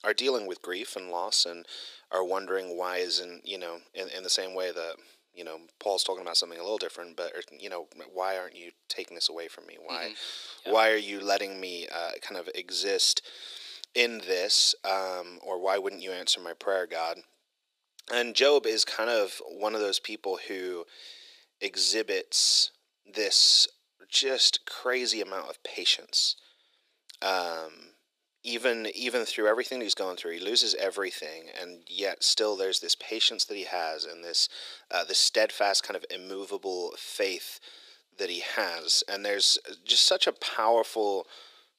are dealing with grief and loss and are wondering why isn't you know in, in the same way that you know paul's talking about something a little different but or, you know why aren't you taking this away from me why mm-hmm. yep. why are you letting me uh, kind of exist in this um or why wouldn't you answer my prayer god and job is kind of one of those people who exhibits this just crazy amount of patience um even even through everything he's going through he loses everything and yet still there's this patience that he has and this uh, The steadfast kind of immovable faith That he has and there's just such a powerful